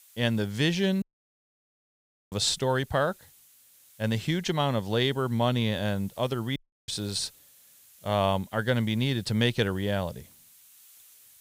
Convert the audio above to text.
and the vision of a story park, and the huge amount of labor, money, and other resources um, are going to be needed to make it a reality.